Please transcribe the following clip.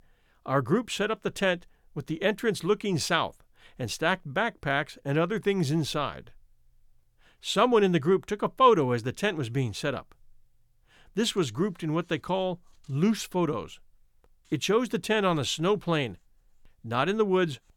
our group set up the tent with the entrance looking south and stacked backpacks and other things inside. Someone in the group took a photo as the tent was being set up. This was grouped in what they call loose photos. It shows the tent on a snow plain, not in the woods